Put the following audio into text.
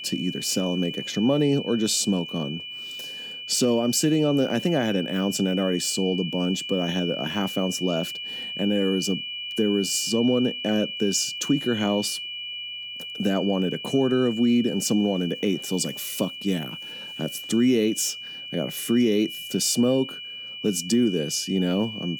to either sell and make extra money or just smoke on. So I'm sitting on the I think I had an ounce and I'd already sold a bunch, but I had a half ounce left. And there was a there was someone at this tweaker house. That wanted a quarter of weed And someone wanted an eighth So I was like, fuck yeah That's three eighths I got a free eighth to smoke Let's do this, you know I'm